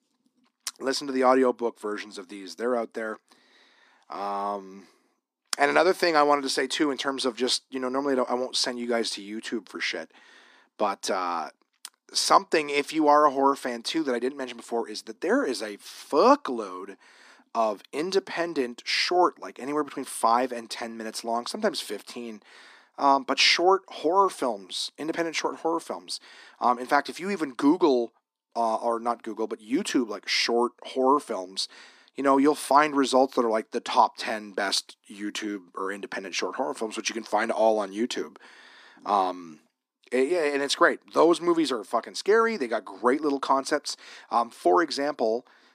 listen to the audiobook versions of these. They're out there. Um, And another thing I wanted to say, too, in terms of just, you know, normally I, I won't send you guys to YouTube for shit, but. Uh, Something if you are a horror fan too that I didn't mention before is that there is a fuckload of independent short, like anywhere between five and ten minutes long, sometimes fifteen. Um, but short horror films, independent short horror films. Um, in fact, if you even Google uh, or not Google, but YouTube, like short horror films, you know you'll find results that are like the top ten best YouTube or independent short horror films, which you can find all on YouTube. Um, yeah, it, and it's great. Those movies are fucking scary. They got great little concepts. Um, for example, uh,